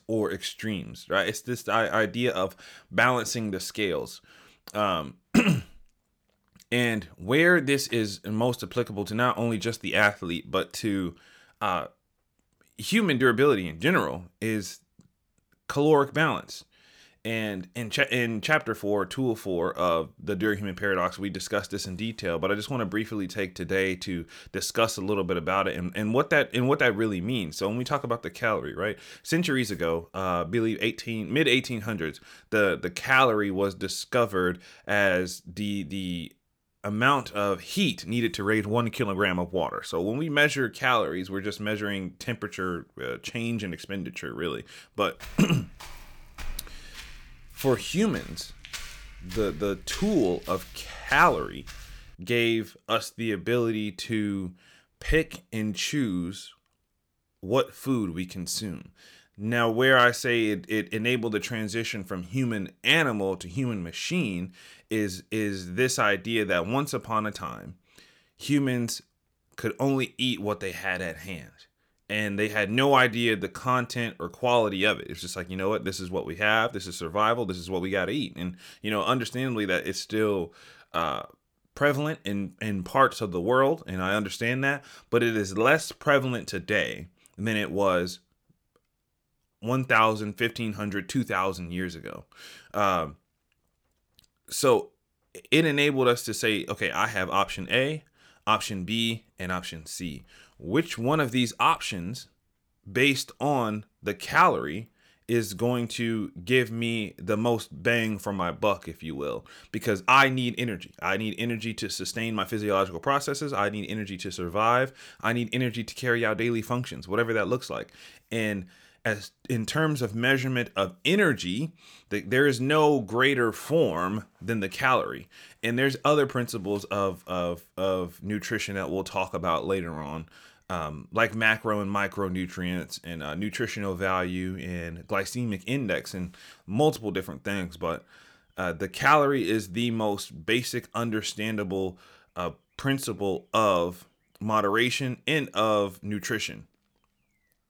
or extremes right it's this idea of balancing the scales um And where this is most applicable to not only just the athlete, but to uh, human durability in general is caloric balance. And in cha- in chapter four, tool four of the Dure Human Paradox, we discussed this in detail. But I just want to briefly take today to discuss a little bit about it and, and what that and what that really means. So when we talk about the calorie, right? Centuries ago, uh I believe 18 mid 1800s the, the calorie was discovered as the the amount of heat needed to raise 1 kilogram of water. So when we measure calories, we're just measuring temperature uh, change and expenditure really. But for humans, the the tool of calorie gave us the ability to pick and choose what food we consume. Now, where I say it, it enabled the transition from human animal to human machine is is this idea that once upon a time humans could only eat what they had at hand, and they had no idea the content or quality of it. It's just like you know what, this is what we have, this is survival, this is what we got to eat, and you know, understandably, that it's still uh, prevalent in in parts of the world, and I understand that, but it is less prevalent today than it was. 1,000, 1,500, 2,000 years ago. Um, so it enabled us to say, okay, I have option A, option B, and option C. Which one of these options, based on the calorie, is going to give me the most bang for my buck, if you will? Because I need energy. I need energy to sustain my physiological processes. I need energy to survive. I need energy to carry out daily functions, whatever that looks like. And as in terms of measurement of energy, the, there is no greater form than the calorie. And there's other principles of of, of nutrition that we'll talk about later on, um, like macro and micronutrients and uh, nutritional value and glycemic index and multiple different things. But uh, the calorie is the most basic, understandable uh, principle of moderation and of nutrition.